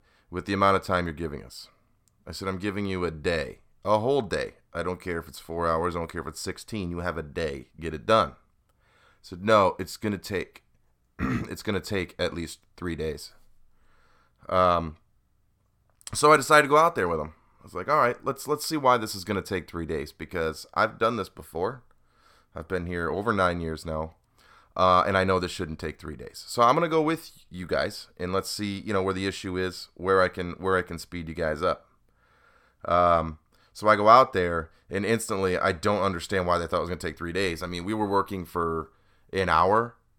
with the amount of time you're giving us i said i'm giving you a day a whole day i don't care if it's four hours i don't care if it's 16 you have a day get it done I said no it's gonna take it's gonna take at least three days um, So I decided to go out there with them. I was like, all right let's let's see why this is gonna take three days because I've done this before. I've been here over nine years now uh, and I know this shouldn't take three days. So I'm gonna go with you guys and let's see you know where the issue is where I can where I can speed you guys up um, So I go out there and instantly I don't understand why they thought it was gonna take three days. I mean we were working for an hour.